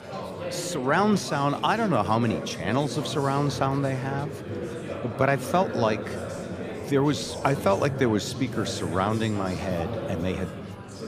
Surround sound, I don't know how many channels of surround sound they have, but I felt like there was I felt like there was speakers surrounding my head and they had